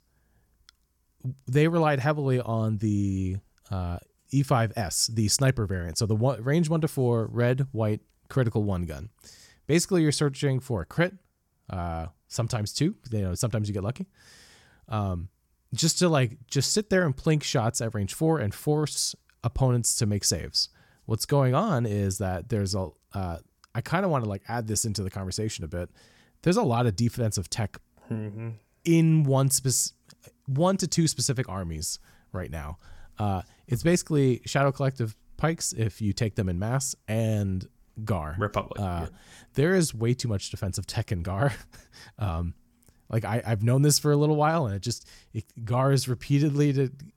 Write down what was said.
they relied heavily on the uh, E S, the sniper variant. So the one, range one to four, red, white, critical one gun. Basically, you are searching for a crit, uh, sometimes two. You know, sometimes you get lucky. Um, just to like just sit there and plink shots at range four and force opponents to make saves. What's going on is that there is a. Uh, I kind of want to like add this into the conversation a bit. There is a lot of defensive tech mm-hmm. in one specific one to two specific armies right now. Uh, it's basically shadow collective pikes if you take them in mass and gar. Republic. Uh, yeah. There is way too much defensive tech in gar. um, like I, I've known this for a little while, and it just it, gar is repeatedly to